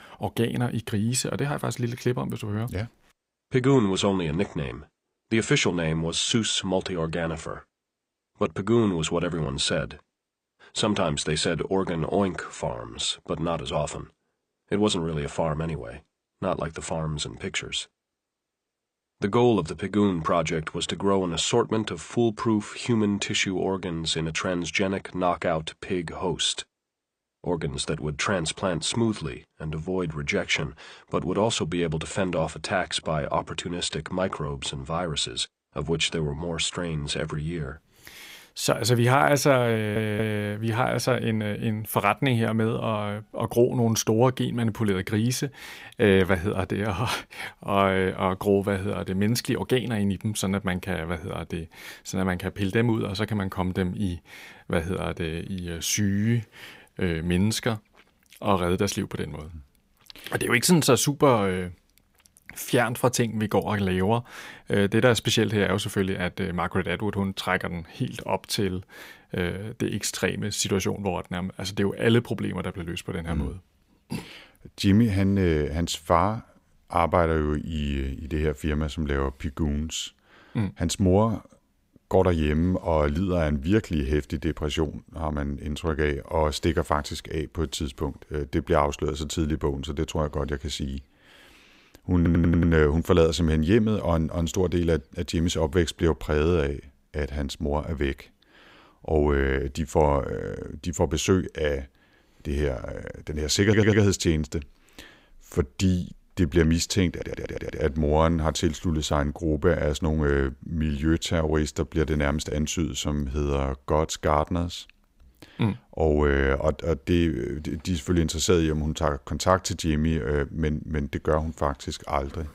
organer i grise, og det har jeg faktisk et lille klip om hvis du hører. Ja. Pigeen was only a nickname. The official name was Seuss Multiorganifer. But Pagoon was what everyone said. Sometimes they said organ oink farms, but not as often. It wasn't really a farm anyway, not like the farms in pictures. The goal of the Pagoon project was to grow an assortment of foolproof human tissue organs in a transgenic knockout pig host organs that would transplant smoothly and avoid rejection, but would also be able to fend off attacks by opportunistic microbes and viruses, of which there were more strains every year. Så altså vi har altså øh, vi har altså en en forretning her med at, at gro nogle store genmanipulerede grise, øh, hvad hedder det, og, og, og gro, hvad hedder det, menneskelige organer ind i dem, sådan at man kan, hvad hedder det, så man kan pille dem ud, og så kan man komme dem i, hvad hedder det, i syge øh, mennesker og redde deres liv på den måde. Og det er jo ikke sådan så super øh, fjernt fra ting, vi går og laver. Det, der er specielt her, er jo selvfølgelig, at Margaret Atwood, hun trækker den helt op til øh, det ekstreme situation, hvor den er. Altså, det er jo alle problemer, der bliver løst på den her mm. måde. Jimmy, han, øh, hans far arbejder jo i, i det her firma, som laver pigoons. Mm. Hans mor går derhjemme og lider af en virkelig hæftig depression, har man indtryk af, og stikker faktisk af på et tidspunkt. Det bliver afsløret så tidligt i bogen, så det tror jeg godt, jeg kan sige hun, hun forlader simpelthen hjemmet, og en, og en stor del af, af Jimmys opvækst bliver præget af, at hans mor er væk. Og øh, de, får, øh, de får besøg af det her, den her sikkerhedstjeneste, fordi det bliver mistænkt, at moren har tilsluttet sig en gruppe af sådan nogle øh, miljøterrorister, der bliver det nærmest antydet, som hedder Gods Gardeners. Mm. Og, øh, og, og det, de er selvfølgelig interesserede i, om hun tager kontakt til Jimmy, øh, men, men det gør hun faktisk aldrig.